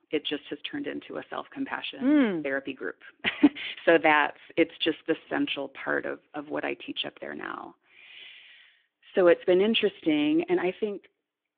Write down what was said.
it just has turned into a self-compassion mm. therapy group so that's it's just the central part of of what i teach up there now so it's been interesting and i think